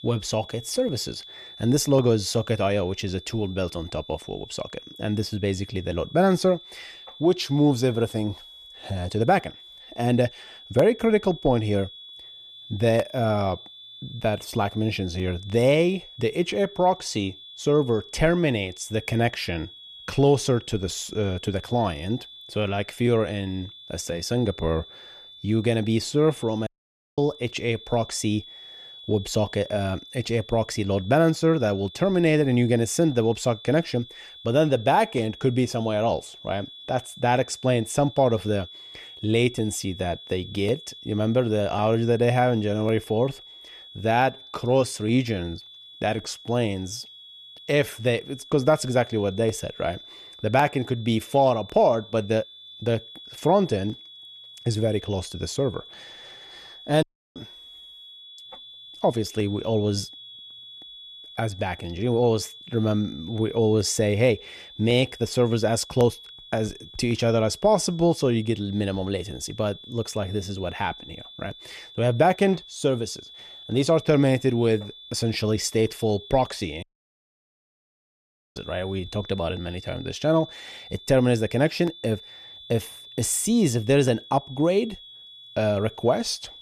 WebSocket services. And this logo is Socket.IO, which is a tool built on top of WebSocket. And this is basically the load balancer, which moves everything uh, to the back-end. And a very critical point here: the uh, that slack mentions here they the ha proxy server terminates the connection closer to the uh, to the client so like if you're in let's say singapore you're gonna be served from a local ha proxy websocket uh, ha proxy load balancer that will terminate it and you're gonna send the websocket connection but then the backend could be somewhere else right that's that explains some part of the latency that they get you remember the outage that they have in january 4th that cross regions that explains if they it's because that's exactly what they said right the backend could be far apart but the the front end is very close to the server and um, obviously we always as back engineering we always remember we always say hey make the servers as close to as to each other as possible so you get minimum latency but looks like this is what happened here right so we have backend services and these are terminated with essentially stateful proxying does it right we talked about it many times this channel it terminates the connection if if it sees if there is an upgrade uh, request